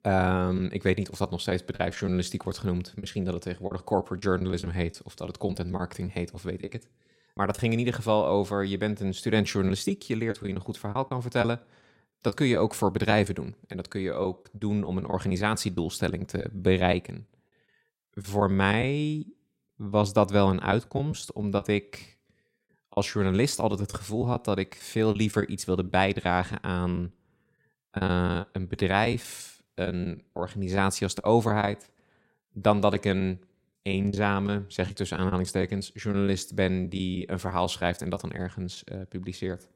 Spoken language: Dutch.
Um, ik weet niet of dat nog steeds bedrijfsjournalistiek wordt genoemd. Misschien dat het tegenwoordig corporate journalism heet of dat het content marketing heet of weet ik het. Maar dat ging in ieder geval over: je bent een student journalistiek, je leert hoe je een goed verhaal kan vertellen. Dat kun je ook voor bedrijven doen. En dat kun je ook doen om een organisatiedoelstelling te bereiken. Voor mij was dat wel een uitkomst, omdat ik als journalist altijd het gevoel had dat ik veel liever iets wilde bijdragen aan uh, een bedrijf. Een organisatie als de overheid, dan dat ik een eenzame, zeg ik tussen aanhalingstekens, journalist ben die een verhaal schrijft en dat dan ergens uh, publiceert.